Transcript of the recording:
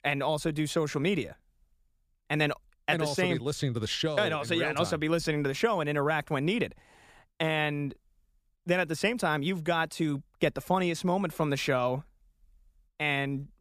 and also do social media. And then at and the also same, be listening to the show. And, also, yeah, and also be listening to the show and interact when needed. And then at the same time, you've got to get the funniest moment from the show. And